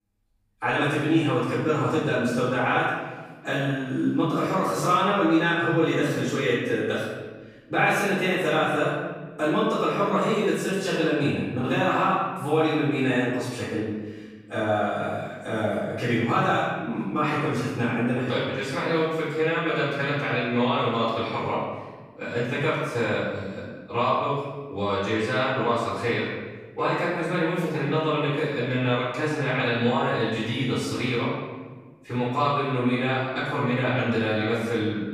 على ما تبنيها وتكبرها وتبدا المستودعات المنطقه الحره خسرانه والميناء هو اللي يدخل شويه دخل. بعد سنتين ثلاثه المنطقه الحره هي اللي تصير تشغل الميناء، من غيرها فوليوم الميناء ينقص بشكل آآ آآ كبير وهذا ما حيكون استثناء عندنا حيكون طيب ده. سمحني اوقفك هنا ما دام تكلمت عن الموانئ والمناطق الحره انت ذكرت رابغ وجيزان وراس الخير وهذه كانت بالنسبه لي ملفته للنظر انك اننا ركزنا على الموانئ الجديده الصغيره في مقابل انه ميناء اكبر ميناء عندنا يمثل